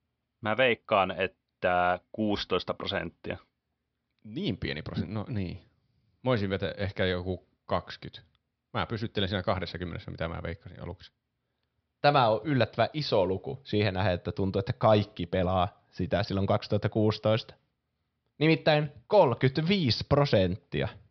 Mä veikkaan, että 16 prosenttia. Niin pieni prosentti, no niin. Mä voisin viedä ehkä joku 20. Mä pysyttelen siinä 20, mitä mä veikkasin aluksi. Tämä on yllättävän iso luku siihen nähden, että tuntuu, että kaikki pelaa sitä silloin 2016. Nimittäin 35 prosenttia.